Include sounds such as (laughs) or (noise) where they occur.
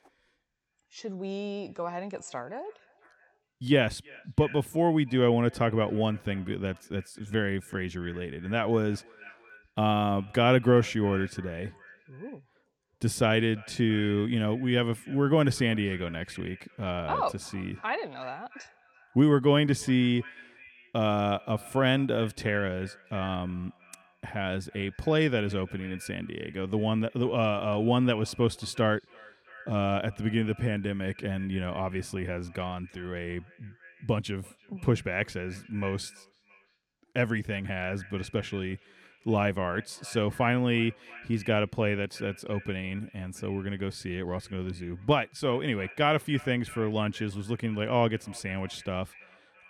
(laughs) should we go ahead and get started? Yes, but before we do, I want to talk about one thing that's that's very Fraser related, and that was uh, got a grocery order today. Ooh. Decided to, you know, we have a we're going to San Diego next week uh, oh, to see. I didn't know that. We were going to see uh, a friend of Tara's um, has a play that is opening in San Diego. The one that the uh, one that was supposed to start. Uh, at the beginning of the pandemic, and you know, obviously has gone through a bunch of pushbacks as most everything has, but especially live arts. So, finally, he's got a play that's that's opening, and so we're gonna go see it. We're also gonna go to the zoo, but so anyway, got a few things for lunches. Was looking like, oh, I'll get some sandwich stuff.